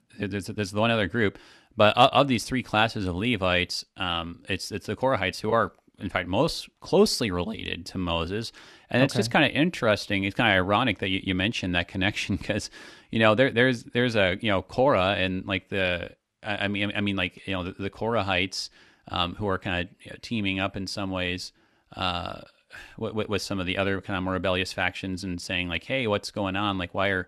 there's there's there's the one other group, but of, of these three classes of Levites, um, it's it's the Korahites who are in fact most closely related to Moses, and okay. it's just kind of interesting. It's kind of ironic that you, you mentioned that connection because you know there there's there's a you know Korah and like the I mean I mean like you know the, the Korahites um, who are kind of you know, teaming up in some ways uh, with, with some of the other kind of more rebellious factions and saying like hey what's going on like why are